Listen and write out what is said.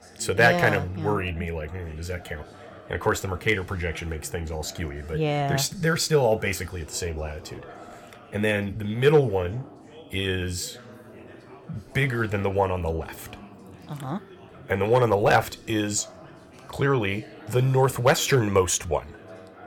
So that yeah, kind of worried yeah. me like, "hmm, does that count? And of course, the Mercator projection makes things all skewy, but yeah, they're, st- they're still all basically at the same latitude. And then the middle one is bigger than the one on the left. Uh-huh. And the one on the left is clearly the northwesternmost one.